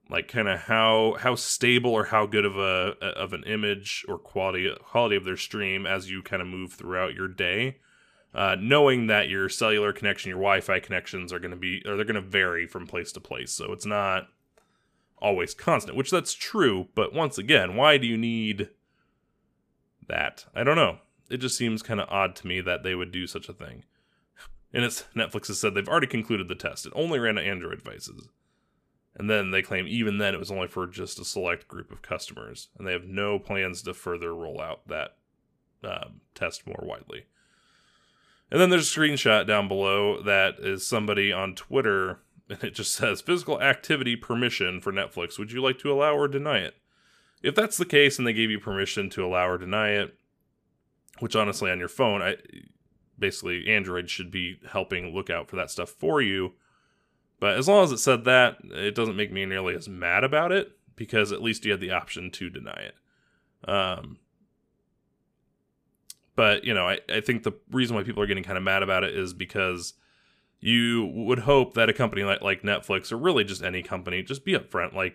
like kind of how how stable or how good of a of an image or quality, quality of their stream as you kind of move throughout your day, uh, knowing that your cellular connection your Wi Fi connections are going to be or they're going to vary from place to place so it's not always constant which that's true but once again why do you need that I don't know it just seems kind of odd to me that they would do such a thing and it's netflix has said they've already concluded the test it only ran on an android devices and then they claim even then it was only for just a select group of customers and they have no plans to further roll out that uh, test more widely and then there's a screenshot down below that is somebody on twitter and it just says physical activity permission for netflix would you like to allow or deny it if that's the case and they gave you permission to allow or deny it which honestly on your phone i basically android should be helping look out for that stuff for you but as long as it said that it doesn't make me nearly as mad about it because at least you had the option to deny it um, but you know I, I think the reason why people are getting kind of mad about it is because you would hope that a company like, like netflix or really just any company just be upfront